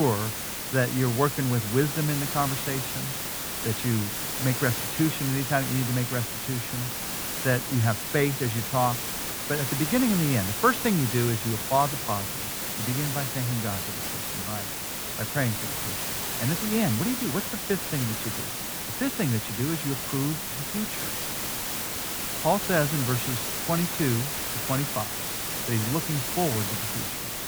that you're working with wisdom in the conversation, that you make restitution anytime you need to make restitution, that you have faith as you talk. But at the beginning and the end, the first thing you do is you applaud the positive. You begin by thanking God for the person by by praying for the person. And at the end, what do you do? What's the fifth thing that you do? The fifth thing that you do is you approve the future. Paul says in verses 22 to 25 that he's looking forward to the future.